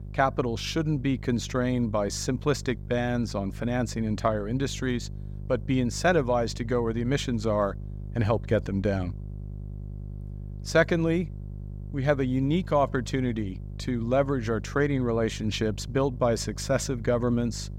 Capital shouldn't be constrained by simplistic bans on financing entire industries, but be incentivized to go where the emissions are and help get them down. Secondly, we have a unique opportunity to leverage our trading relationships built by successive governments.